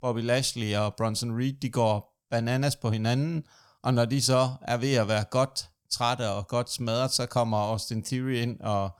Bobby Lashley og Bronson Reed, de går bananas på hinanden, og når de så er ved at være godt trætte og godt smadret, så kommer Austin Theory ind og